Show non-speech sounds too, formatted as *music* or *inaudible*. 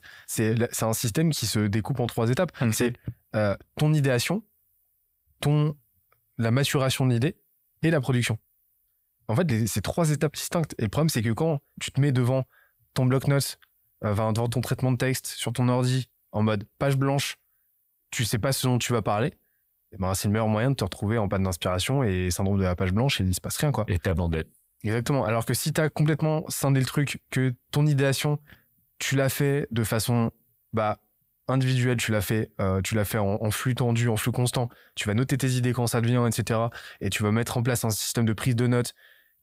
c'est c'est un système qui se découpe en trois étapes. *laughs* c'est euh, ton idéation, ton la maturation de l'idée et la production. En fait, les, c'est trois étapes distinctes. Et le problème, c'est que quand tu te mets devant ton bloc-notes, va euh, devant ton traitement de texte sur ton ordi en mode page blanche, tu sais pas ce dont tu vas parler. Et ben c'est le meilleur moyen de te retrouver en panne d'inspiration et syndrome de la page blanche. Et il ne se passe rien quoi. Et ta bandel Exactement. Alors que si tu as complètement scindé le truc, que ton idéation, tu l'as fait de façon bah, individuelle, tu l'as fait, euh, tu l'as fait en, en flux tendu, en flux constant. Tu vas noter tes idées quand ça devient etc. Et tu vas mettre en place un système de prise de notes